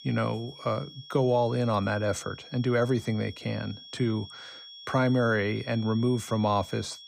you know, uh, go all in on that effort and do everything they can to primary and remove from office